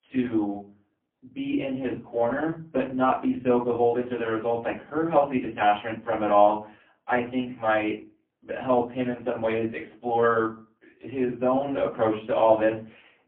to be in his corner but not be so beholden to the results like her healthy detachment from it all I think might help him in some ways explore his own approach to all this